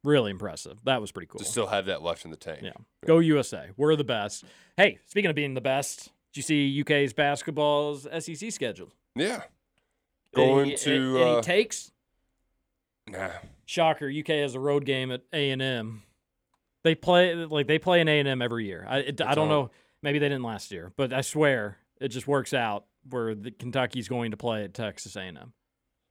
really impressive. That was pretty cool. To still have that left in the tank. Yeah. yeah. Go USA. We're the best. Hey, speaking of being the best, do you see UK's basketballs SEC schedule? Yeah. Going any, to any, uh, any takes. Nah. Shocker UK has a road game at A and M. They play like they play an A and M every year. I it's I don't on. know maybe they didn't last year but i swear it just works out where the kentucky's going to play at texas a&m